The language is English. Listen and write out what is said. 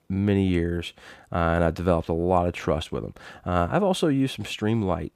many years uh, and I've developed a lot of trust with them. Uh, I've also used some Streamlight